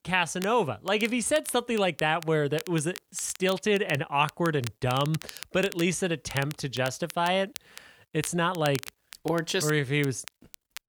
casanova like if he said something like that where that was stilted and awkward and dumb but at least an attempt to justify it it's not like or just or if he was